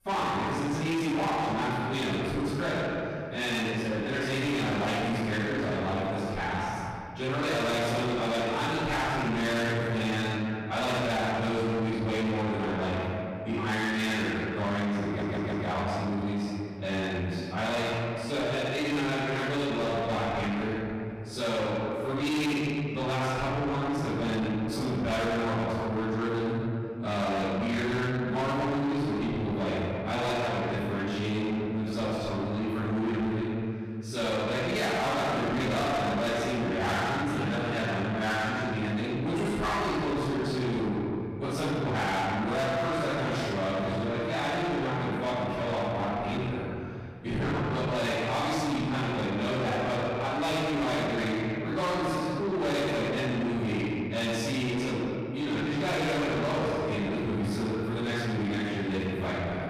fine because it's an easy watch and that's you know to its credit and it's uh, entertaining and i like these characters i like this cast generally i like some of I like i'm a captain america fan i like that those movies way more than i like the iron man or guardians of the galaxy movies and i like so and you and know I, and I really loved black panther so for me the last couple ones have been some of the better more auteur driven uh, like weirder marvel movies where people have like i like how they're differentiating themselves tonally from movie to movie so like but yeah i'll definitely read up and i like seeing the reactions and i definitely had my own reaction to the ending which was probably closer to what some people happen where at first i kind of shrug because you're like yeah i know they're not gonna fucking kill off black panther you know but like obviously you kind of like know that but i like you i agree regardless it's a cool way to like end the movie and see it's a you know because you got to get them at their lowest at the end of this movie so that for the next movie next year they can fight back